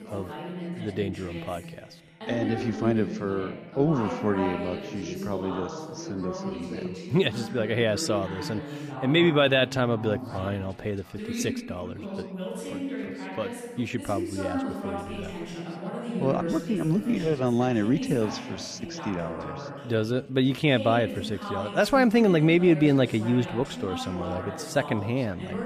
of the Danger Room podcast and if you find it for over 48 bucks you should probably just send us an email. Yeah, just be like hey I saw this and, and maybe by that time I'll be like fine, I'll pay the $56, but, but but but you should probably ask before you do that. Well, I'm looking I'm looking at it online it retails for $60. Does it? But you can't buy it for $60. That's why I'm thinking like maybe it'd be in like a used bookstore somewhere like it's secondhand.